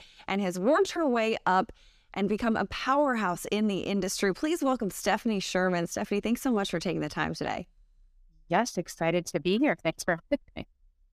and has worked her way up and become a powerhouse in the industry. Please welcome Stephanie Sherman. Stephanie, thanks so much for taking the time today. Yes, excited to be here. Thanks for having me.